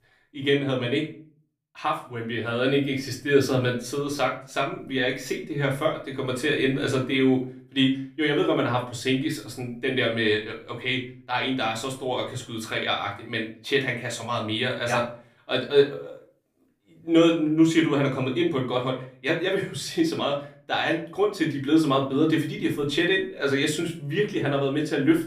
igen, havde man ikke haft Wimby, havde den ikke eksisteret, så havde man siddet og sagt sammen, vi har ikke set det her før, det kommer til at ende. Altså, det er jo, fordi, jo, jeg ved godt, man har haft på Sengis, og sådan den der med, okay, der er en, der er så stor og kan skyde træer-agtigt, men Chet, han kan så meget mere. Altså, ja. og, og, og, noget, nu siger du, at han er kommet ind på et godt hold. Jeg, jeg, vil jo sige så meget, der er en grund til, at de er blevet så meget bedre, det er fordi, de har fået Chet ind. Altså, jeg synes virkelig, at han har været med til at